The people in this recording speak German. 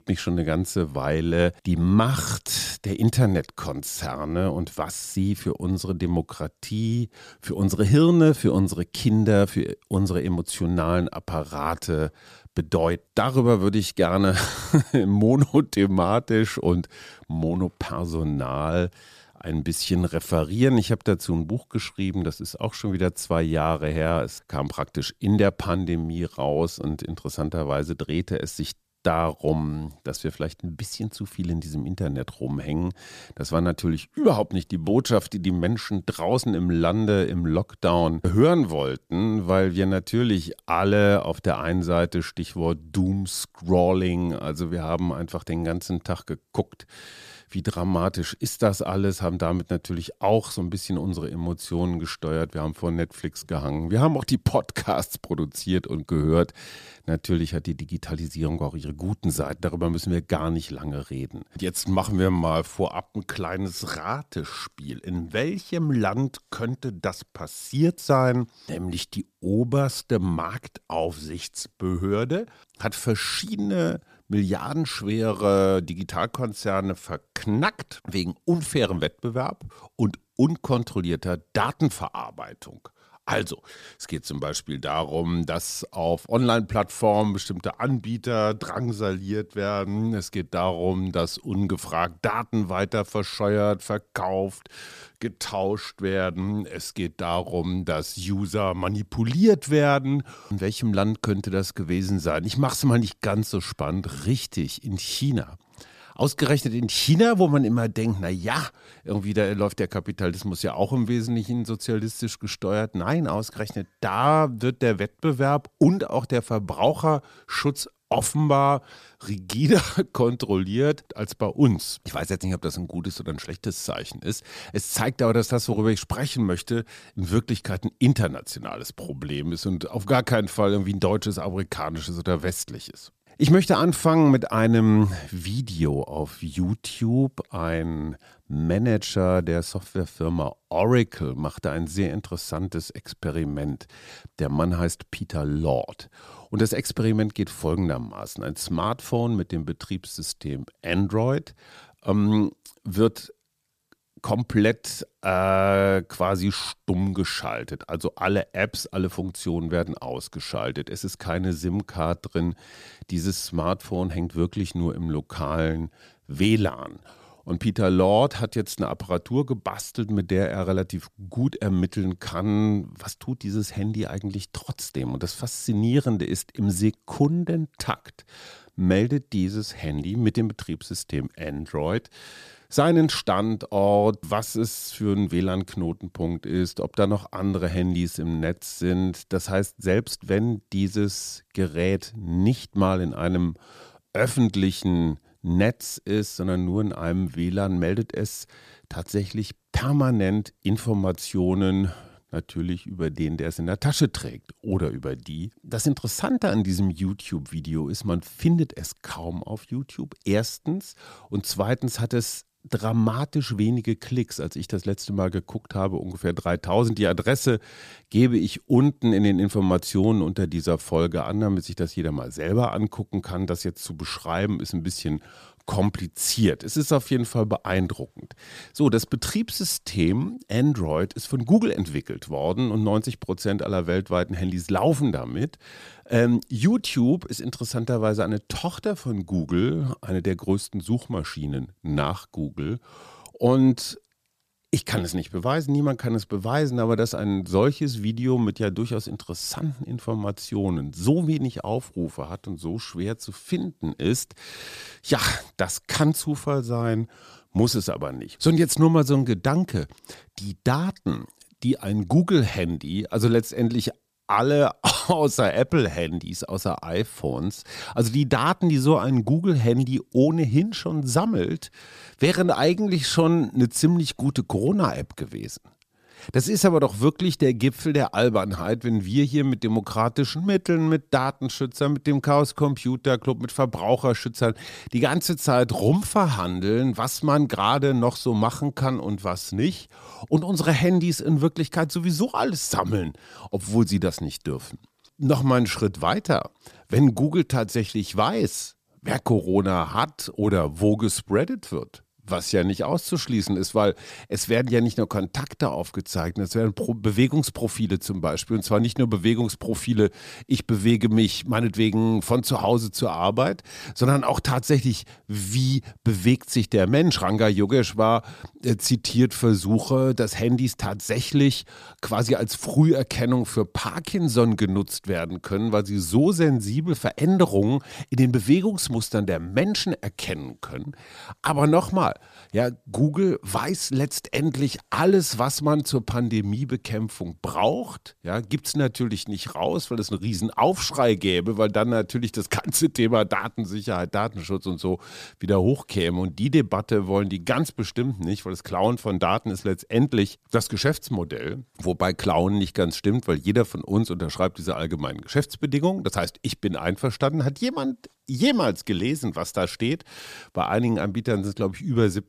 mich schon eine ganze Weile, die Macht der Internetkonzerne und was sie für unsere Demokratie, für unsere Hirne, für unsere Kinder, für unsere emotionalen Apparate, Bedeutet, darüber würde ich gerne monothematisch und monopersonal ein bisschen referieren. Ich habe dazu ein Buch geschrieben, das ist auch schon wieder zwei Jahre her. Es kam praktisch in der Pandemie raus und interessanterweise drehte es sich. Darum, dass wir vielleicht ein bisschen zu viel in diesem Internet rumhängen. Das war natürlich überhaupt nicht die Botschaft, die die Menschen draußen im Lande im Lockdown hören wollten, weil wir natürlich alle auf der einen Seite Stichwort Doom Scrawling, also wir haben einfach den ganzen Tag geguckt. Wie dramatisch ist das alles? Haben damit natürlich auch so ein bisschen unsere Emotionen gesteuert. Wir haben vor Netflix gehangen. Wir haben auch die Podcasts produziert und gehört. Natürlich hat die Digitalisierung auch ihre guten Seiten. Darüber müssen wir gar nicht lange reden. Jetzt machen wir mal vorab ein kleines Ratespiel. In welchem Land könnte das passiert sein? Nämlich die oberste Marktaufsichtsbehörde hat verschiedene. Milliardenschwere Digitalkonzerne verknackt wegen unfairem Wettbewerb und unkontrollierter Datenverarbeitung. Also, es geht zum Beispiel darum, dass auf Online-Plattformen bestimmte Anbieter drangsaliert werden. Es geht darum, dass ungefragt Daten weiter verscheuert, verkauft, getauscht werden. Es geht darum, dass User manipuliert werden. In welchem Land könnte das gewesen sein? Ich mache es mal nicht ganz so spannend, richtig, in China. Ausgerechnet in China, wo man immer denkt, na ja, irgendwie da läuft der Kapitalismus ja auch im Wesentlichen sozialistisch gesteuert. Nein, ausgerechnet da wird der Wettbewerb und auch der Verbraucherschutz offenbar rigider kontrolliert als bei uns. Ich weiß jetzt nicht, ob das ein gutes oder ein schlechtes Zeichen ist. Es zeigt aber, dass das, worüber ich sprechen möchte, in Wirklichkeit ein internationales Problem ist und auf gar keinen Fall irgendwie ein deutsches, amerikanisches oder westliches. Ich möchte anfangen mit einem Video auf YouTube. Ein Manager der Softwarefirma Oracle machte ein sehr interessantes Experiment. Der Mann heißt Peter Lord. Und das Experiment geht folgendermaßen. Ein Smartphone mit dem Betriebssystem Android ähm, wird... Komplett äh, quasi stumm geschaltet. Also alle Apps, alle Funktionen werden ausgeschaltet. Es ist keine SIM-Card drin. Dieses Smartphone hängt wirklich nur im lokalen WLAN. Und Peter Lord hat jetzt eine Apparatur gebastelt, mit der er relativ gut ermitteln kann, was tut dieses Handy eigentlich trotzdem. Und das Faszinierende ist, im Sekundentakt meldet dieses Handy mit dem Betriebssystem Android, seinen Standort, was es für ein WLAN-Knotenpunkt ist, ob da noch andere Handys im Netz sind. Das heißt, selbst wenn dieses Gerät nicht mal in einem öffentlichen Netz ist, sondern nur in einem WLAN, meldet es tatsächlich permanent Informationen, natürlich über den, der es in der Tasche trägt oder über die. Das Interessante an diesem YouTube-Video ist, man findet es kaum auf YouTube, erstens. Und zweitens hat es... Dramatisch wenige Klicks. Als ich das letzte Mal geguckt habe, ungefähr 3000. Die Adresse gebe ich unten in den Informationen unter dieser Folge an, damit sich das jeder mal selber angucken kann. Das jetzt zu beschreiben ist ein bisschen... Kompliziert. Es ist auf jeden Fall beeindruckend. So, das Betriebssystem Android ist von Google entwickelt worden und 90 Prozent aller weltweiten Handys laufen damit. Ähm, YouTube ist interessanterweise eine Tochter von Google, eine der größten Suchmaschinen nach Google. Und ich kann es nicht beweisen, niemand kann es beweisen, aber dass ein solches Video mit ja durchaus interessanten Informationen so wenig Aufrufe hat und so schwer zu finden ist, ja, das kann Zufall sein, muss es aber nicht. So und jetzt nur mal so ein Gedanke. Die Daten, die ein Google-Handy, also letztendlich alle, außer Apple Handys, außer iPhones. Also die Daten, die so ein Google Handy ohnehin schon sammelt, wären eigentlich schon eine ziemlich gute Corona App gewesen das ist aber doch wirklich der gipfel der albernheit wenn wir hier mit demokratischen mitteln mit datenschützern mit dem chaos computer club mit verbraucherschützern die ganze zeit rumverhandeln was man gerade noch so machen kann und was nicht und unsere handys in wirklichkeit sowieso alles sammeln obwohl sie das nicht dürfen. noch mal einen schritt weiter wenn google tatsächlich weiß wer corona hat oder wo gespreadet wird was ja nicht auszuschließen ist, weil es werden ja nicht nur Kontakte aufgezeigt, es werden Bewegungsprofile zum Beispiel. Und zwar nicht nur Bewegungsprofile, ich bewege mich meinetwegen von zu Hause zur Arbeit, sondern auch tatsächlich, wie bewegt sich der Mensch? Ranga Yogesh war zitiert, Versuche, dass Handys tatsächlich quasi als Früherkennung für Parkinson genutzt werden können, weil sie so sensibel Veränderungen in den Bewegungsmustern der Menschen erkennen können. Aber nochmal. Ja, Google weiß letztendlich alles, was man zur Pandemiebekämpfung braucht, ja, gibt es natürlich nicht raus, weil es einen riesen Aufschrei gäbe, weil dann natürlich das ganze Thema Datensicherheit, Datenschutz und so wieder hochkäme. Und die Debatte wollen die ganz bestimmt nicht, weil das Klauen von Daten ist letztendlich das Geschäftsmodell, wobei Klauen nicht ganz stimmt, weil jeder von uns unterschreibt diese allgemeinen Geschäftsbedingungen. Das heißt, ich bin einverstanden, hat jemand Jemals gelesen, was da steht. Bei einigen Anbietern sind es, glaube ich, über